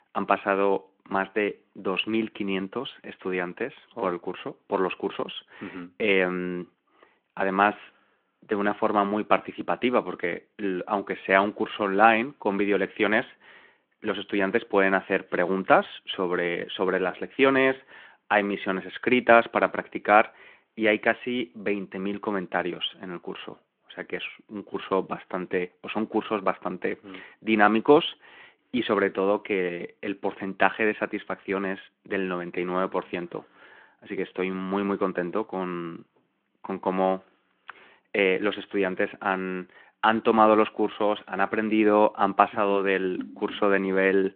han pasado más de 2.500 estudiantes por oh. el curso, por los cursos. Uh-huh. Eh, además de una forma muy participativa porque aunque sea un curso online con videolecciones los estudiantes pueden hacer preguntas sobre sobre las lecciones, hay misiones escritas para practicar y hay casi 20.000 comentarios en el curso, o sea que es un curso bastante o son cursos bastante mm. dinámicos y sobre todo que el porcentaje de satisfacción es del 99%. Así que estoy muy muy contento con con cómo eh, los estudiantes han, han tomado los cursos, han aprendido, han pasado del curso de nivel